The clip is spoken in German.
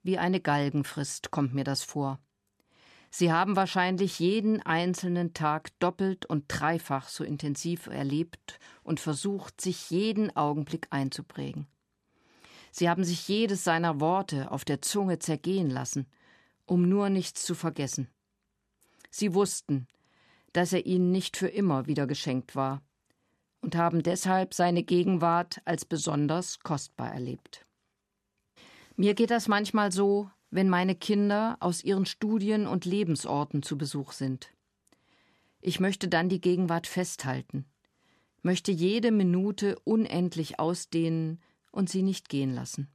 Wie eine Galgenfrist kommt mir das vor. Sie haben wahrscheinlich jeden einzelnen Tag doppelt und dreifach so intensiv erlebt und versucht, sich jeden Augenblick einzuprägen. Sie haben sich jedes seiner Worte auf der Zunge zergehen lassen, um nur nichts zu vergessen. Sie wussten, dass er ihnen nicht für immer wieder geschenkt war und haben deshalb seine Gegenwart als besonders kostbar erlebt. Mir geht das manchmal so, wenn meine Kinder aus ihren Studien und Lebensorten zu Besuch sind. Ich möchte dann die Gegenwart festhalten, möchte jede Minute unendlich ausdehnen und sie nicht gehen lassen.